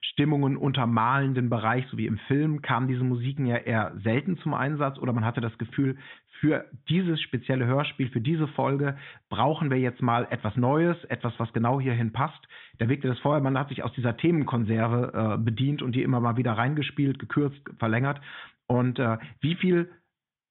Stimmungen untermalenden Bereich, so wie im Film, kamen diese Musiken ja eher selten zum Einsatz oder man hatte das Gefühl, für dieses spezielle Hörspiel, für diese Folge brauchen wir jetzt mal etwas Neues, etwas, was genau hierhin passt. Da wirkte das vorher, man hat sich aus dieser Themenkonserve äh, bedient und die immer mal wieder reingespielt, gekürzt, verlängert. Und äh, wie viel